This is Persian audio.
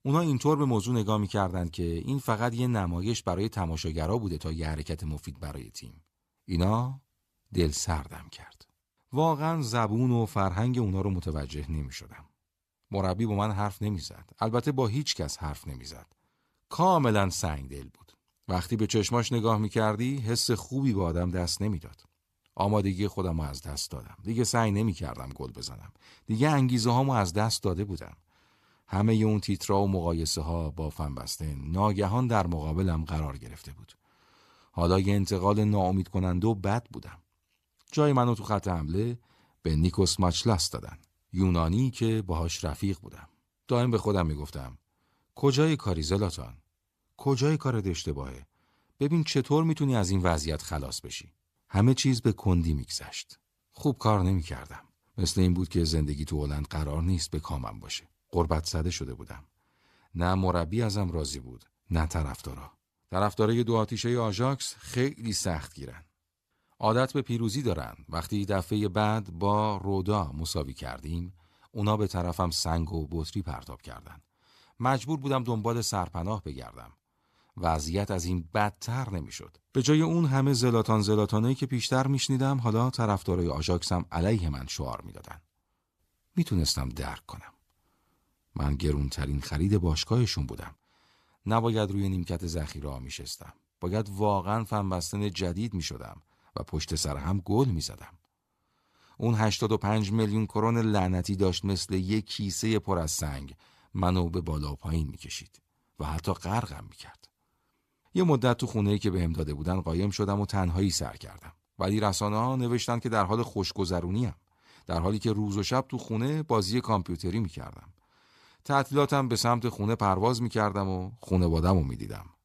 اونا اینطور به موضوع نگاه می که این فقط یه نمایش برای تماشاگرا بوده تا یه حرکت مفید برای تیم. اینا دل سردم کرد. واقعا زبون و فرهنگ اونا رو متوجه نمی شدم. مربی با من حرف نمی زد. البته با هیچ کس حرف نمی زد. کاملا سنگ دل بود. وقتی به چشماش نگاه میکردی، حس خوبی با آدم دست نمی داد. آمادگی خودم رو از دست دادم. دیگه سعی نمی کردم گل بزنم. دیگه انگیزه هامو از دست داده بودم. همه ی اون تیترا و مقایسه ها با فنبسته ناگهان در مقابلم قرار گرفته بود. حالا یه انتقال ناامید کنند و بد بودم. جای منو تو خط حمله به نیکوس مچلس دادن. یونانی که باهاش رفیق بودم. دائم به خودم می گفتم. کجای کاری زلاتان؟ کجای کار دشتباهه؟ ببین چطور می تونی از این وضعیت خلاص بشی؟ همه چیز به کندی می خوب کار نمی کردم. مثل این بود که زندگی تو هلند قرار نیست به کامم باشه. قربت زده شده بودم نه مربی ازم راضی بود نه طرفدارا طرفدارا دو آتیشه آژاکس خیلی سخت گیرن عادت به پیروزی دارن وقتی دفعه بعد با رودا مساوی کردیم اونا به طرفم سنگ و بطری پرتاب کردند. مجبور بودم دنبال سرپناه بگردم وضعیت از این بدتر نمیشد. به جای اون همه زلاتان زلاتانی که پیشتر میشنیدم حالا طرفدارای آژاکس هم علیه من شعار میدادن میتونستم درک کنم من گرونترین خرید باشگاهشون بودم. نباید روی نیمکت ذخیره میشستم. باید واقعا فنبستن جدید می شدم و پشت سر هم گل می زدم. اون 85 میلیون کرون لعنتی داشت مثل یک کیسه پر از سنگ منو به بالا و پایین میکشید و حتی غرقم می کرد. یه مدت تو خونه که بهم به داده بودن قایم شدم و تنهایی سر کردم. ولی رسانه ها نوشتند که در حال خوشگذرونی در حالی که روز و شب تو خونه بازی کامپیوتری می کردم. تعطیلاتم به سمت خونه پرواز می کردم و خونه بادم و میدیدم